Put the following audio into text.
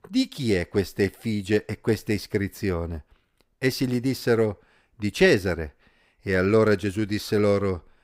di chi è questa effigie e questa iscrizione? Essi gli dissero, di Cesare. E allora Gesù disse loro,